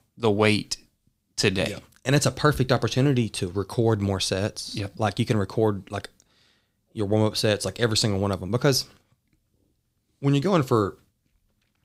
the weight today. Yep. And it's a perfect opportunity to record more sets. Yep. Like you can record like your warm-up sets, like every single one of them. Because when you're going for,